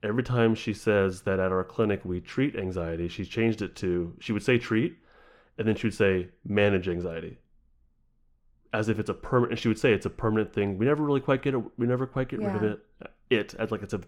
every time she says that at our clinic we treat anxiety, she changed it to she would say treat. And then she would say, "Manage anxiety," as if it's a permanent. And she would say, "It's a permanent thing. We never really quite get a, We never quite get yeah. rid of it. It as like it's a